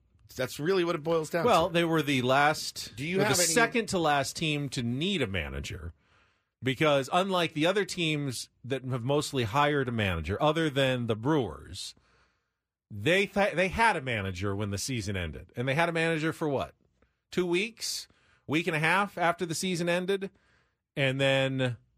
That's really what it boils down well, to. Well, they were the last do you have the any... second to last team to need a manager because unlike the other teams that have mostly hired a manager other than the Brewers, they th- they had a manager when the season ended. And they had a manager for what? 2 weeks, week and a half after the season ended, and then